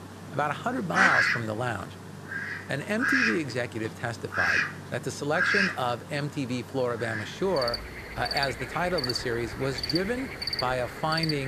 about 100 miles from the lounge. An MTV executive testified that the selection of MTV Floribama Shore uh, as the title of the series was driven by a